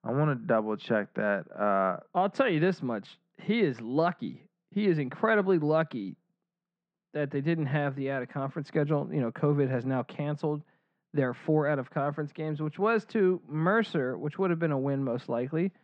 I want to double check that. Uh, I'll tell you this much he is lucky. He is incredibly lucky that they didn't have the out of conference schedule. You know, COVID has now canceled their four out of conference games, which was to Mercer, which would have been a win. Most likely